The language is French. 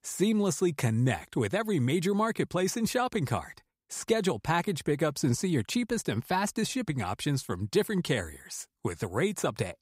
seamlessly connect with every major marketplace and shopping cart. Schedule package pickups and see your cheapest and fastest shipping options from different carriers with rates up to